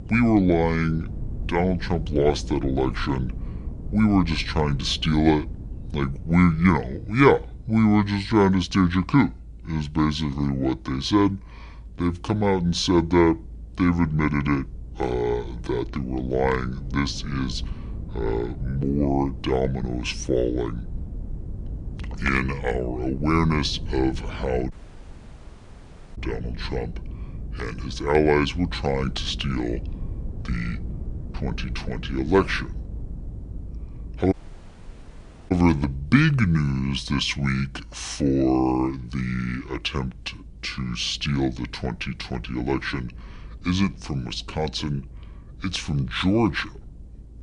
we were lying donald trump lost that election we were just trying to steal it like, we, you know, yeah, we were just trying to stage a coup, is basically what they said. They've come out and said that. They've admitted it, uh, that they were lying. This is uh, more dominoes falling in our awareness of how Donald Trump and his allies were trying to steal the 2020 election. However, the big news this week for the attempt to steal the 2020 election isn't from Wisconsin, it's from Georgia.